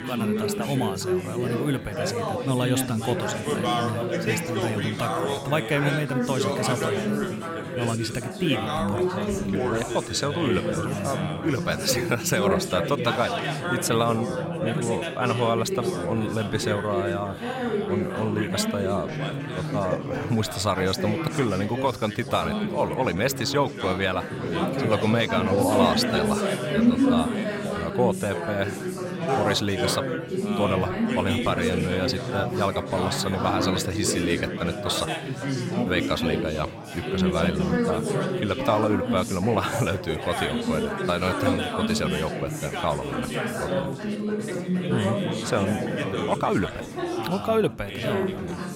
kannatetaan sitä omaa seuraa, ollaan niinku ylpeitä siitä, että me ollaan jostain kotosin tai että me seistään tämän jutun takana. Että vaikka ei meitä nyt olisi ehkä satoja, niin me ollaankin sitäkin tiiviimpi porukka. Kyllä, ja kotiseutu ylpeys. Olkaa ylpeitä siitä seurasta. Ja totta kai itsellä on niin NHLsta on lempiseuraa ja on, on liikasta ja tota, muista sarjoista, mutta kyllä niin kuin Kotkan Titanit ol, oli mestisjoukkue vielä kyllä, silloin, kun meikä on ollut kyllä. Ala-asteella. ja asteella tota, KTP, korisliikassa todella paljon pärjännyt ja sitten jalkapallossa niin vähän sellaista hissiliikettä nyt tuossa Veikkausliiga ja ykkösen välillä, mutta kyllä pitää olla ylpeä. Kyllä mulla löytyy kotijoukkueiden, tai noiden kaulaliinat kotona. Että, että mm. Se on, olkaa ylpeitä. Olkaa ylpeitä, joo. Niin.